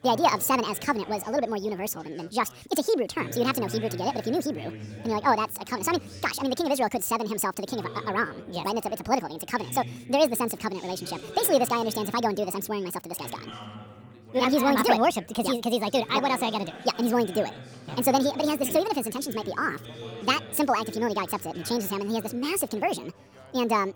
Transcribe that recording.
the idea of seven as covenant was a little bit more universal than, than just. It's a Hebrew term, so you'd have to know Hebrew to get it. But if you knew Hebrew, then you're like, oh, that's a covenant. So I mean, gosh, I mean, the king of Israel could seven himself to the king of Aram, yes. right? And it's a it's a political thing. It's a covenant. So there is the sense of covenant relationship. Basically, this guy understands if I go and do this, I'm swearing myself to this guy's God. And he's willing I'm to do it. Worshiped because yeah. he's because he's like, dude, yep. I, what else do I got to do? Yeah, and he's willing to do it. Yeah, and so then he, but he has this. So even if his intentions might be off, that simple act of humility, God accepts it, and He changes him, and he has this massive conversion. And um,